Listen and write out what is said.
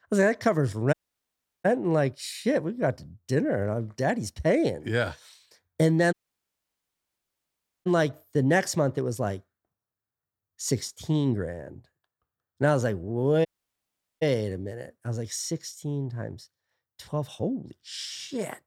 Like, that covers rent and like shit. We got to dinner and Daddy's paying. Yeah, and then like the next month it was like sixteen grand, and I was like, wait a minute. I was like sixteen times twelve. Holy